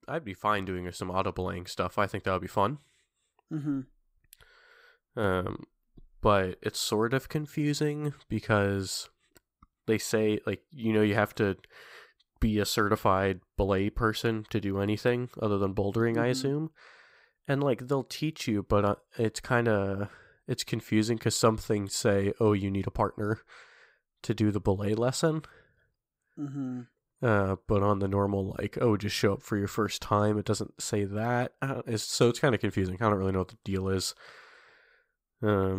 I'd be fine doing some auto belaying stuff. I think that would be fun. Hmm. Um. But it's sort of confusing because they say like you know you have to be a certified belay person to do anything other than bouldering, mm-hmm. I assume. And like they'll teach you, but it's kind of it's confusing because some things say oh you need a partner to do the ballet lesson mm-hmm. uh, but on the normal like oh just show up for your first time it doesn't say that uh, it's, so it's kind of confusing i don't really know what the deal is